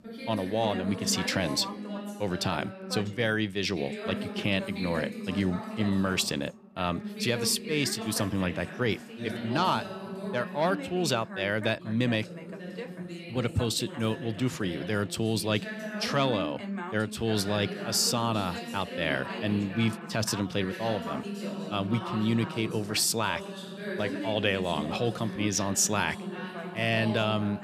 on a wall and then we can see trends over time. So very visual like you can't ignore it like you're immersed in it. Um, so you have the space to do something like that. great. If not, there are tools out there that mimic what a post-it note will do for you. There are tools like Trello, there are tools like Asana out there, and we've tested and played with all of them. Um, we communicate over Slack like all day long. The whole company is on Slack. And um,